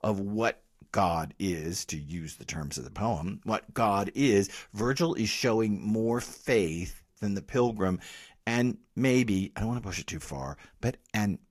of what God is, to use the terms of the poem, what God is, Virgil is showing more faith than the pilgrim and maybe i don't want to push it too far but and